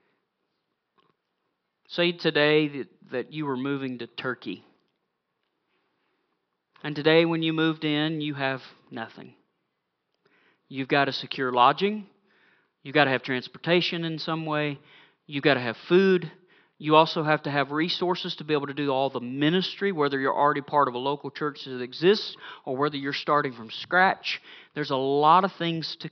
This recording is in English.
Say today that you were moving to Turkey. And today, when you moved in, you have nothing. You've got to secure lodging, you've got to have transportation in some way, you've got to have food. You also have to have resources to be able to do all the ministry, whether you're already part of a local church that exists or whether you're starting from scratch. There's a lot of things to